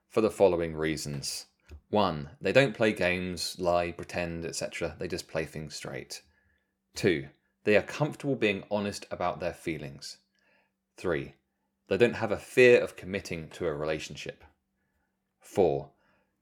for the following reasons. 1. They don't play games, lie, pretend, etc. They just play things straight. 2. They are comfortable being honest about their feelings. 3. They don't have a fear of committing to a relationship. 4.